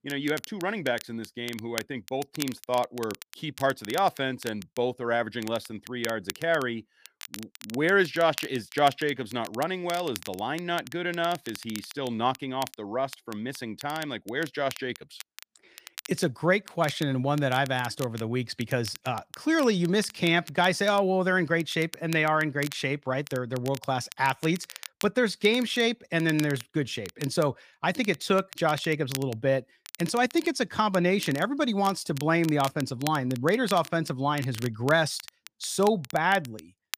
you know you have two running backs in this game who I think both teams thought were key parts of the offense, and both are averaging less than three yards a carry. Where is Josh? Is Josh Jacobs not running well? Is the line not good enough? Is he still knocking off the rust from missing time? Like, where's Josh Jacobs? It's a great question and one that I've asked over the weeks because uh, clearly you miss camp. Guys say, "Oh, well, they're in great shape," and they are in great shape, right? They're they're world class athletes. But there's game shape, and then there's good shape, and so I think it took Josh Jacobs a little bit, and so I think it's a combination. Everybody wants to blame the offensive line. The Raiders' offensive line has regressed so badly